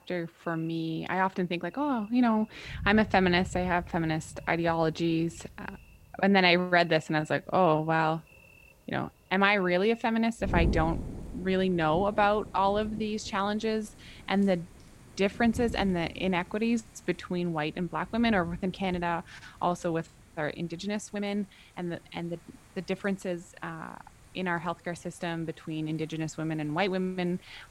for me, I often think like, oh, you know, I'm a feminist, I have feminist ideologies. Uh- and then I read this and I was like, oh well, you know, am I really a feminist if I don't really know about all of these challenges and the differences and the inequities between white and black women or within Canada, also with our indigenous women and the and the, the differences uh, in our healthcare system between indigenous women and white women.